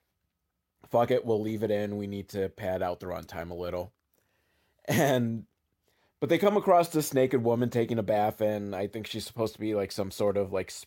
Fuck it, we'll leave it in. We need to pad out the runtime a little. And, but they come across this naked woman taking a bath, and I think she's supposed to be like some sort of like